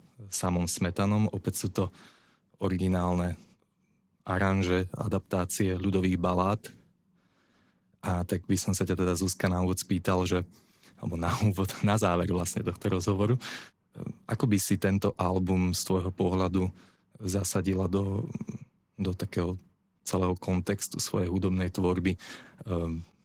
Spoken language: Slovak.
samom Smetanom. Opäť sú to originálne aranže, adaptácie ľudových balát. A tak by som sa ťa teda Zuzka na úvod spýtal, že, alebo na úvod, na záver vlastne tohto rozhovoru, ako by si tento album z tvojho pohľadu zasadila do do takého celého kontextu svojej hudobnej tvorby, um,